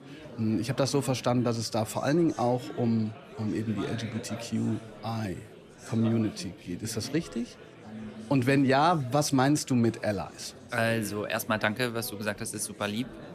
Ich habe das so verstanden, dass es da vor allen Dingen auch um um eben die LGBTQI Community geht. Ist das richtig? Und wenn ja, was meinst du mit Allies? Also erstmal danke, was du gesagt hast, ist super lieb.